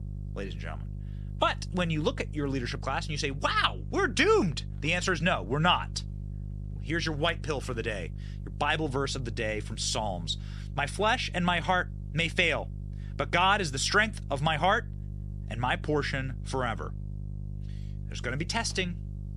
ladies and gentlemen. But when you look at your leadership class and you say, wow, we're doomed, the answer is no, we're not. Well, here's your white pill for the day, your Bible verse of the day from Psalms. My flesh and my heart may fail, but God is the strength of my heart and my portion forever. There's going to be testing